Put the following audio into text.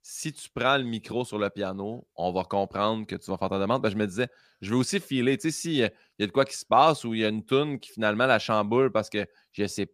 si tu prends le micro sur le piano, on va comprendre que tu vas faire ta demande. Je me disais, je vais aussi filer, tu sais, s'il si, y a de quoi qui se passe ou il y a une tune qui finalement la chamboule parce que je ne sais